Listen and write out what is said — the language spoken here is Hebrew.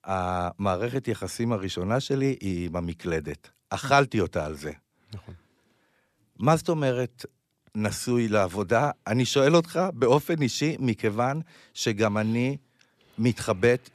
המערכת יחסים הראשונה שלי היא עם המקלדת. אכלתי אותה על זה. מה זאת אומרת נשוי לעבודה? אני שואל אותך באופן אישי, מכיוון שגם אני מתחבט